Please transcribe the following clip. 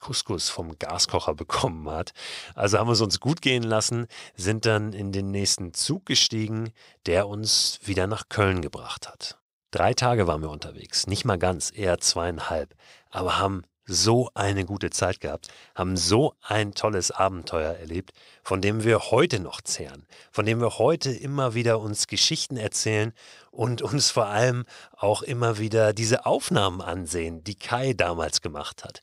Couscous vom Gaskocher bekommen hat. Also haben wir es uns gut gehen lassen, sind dann in den nächsten Zug gestiegen, der uns wieder nach Köln gebracht hat. Drei Tage waren wir unterwegs, nicht mal ganz, eher zweieinhalb, aber haben so eine gute Zeit gehabt, haben so ein tolles Abenteuer erlebt, von dem wir heute noch zehren, von dem wir heute immer wieder uns Geschichten erzählen und uns vor allem auch immer wieder diese Aufnahmen ansehen, die Kai damals gemacht hat.